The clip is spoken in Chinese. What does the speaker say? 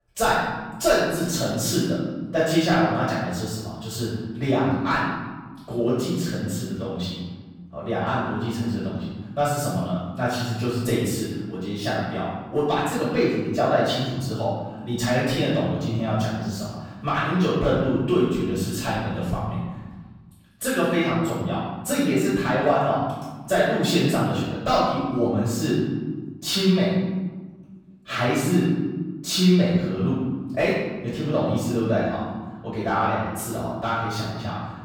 在政治层次的，那接下来我们要讲的是什么？就是两岸国际层次的东西。两岸国际城市的东西，那是什么呢？那其实就是这一次我今天下的标，我把这个背景给交代清楚之后，你才能听得懂我今天要讲的是什么。马英九登陆对决的是蔡英文的访美，这个非常重要，这也是台湾哦、喔、在路线上的选择。到底我们是亲美还是亲美合路？哎、欸，你听不懂的意思对不对？我给大家两个字哦、喔，大家可以想一下、喔